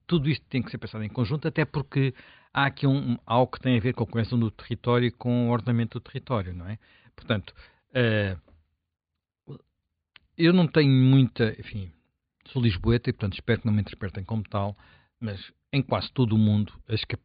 tudo isto tem que ser pensado em conjunto, até porque há aqui um, um, algo que tem a ver com a coerção do território e com o ordenamento do território, não é? Portanto, uh, eu não tenho muita, enfim, sou lisboeta e, portanto, espero que não me despertem como tal, mas em quase todo o mundo as, cap-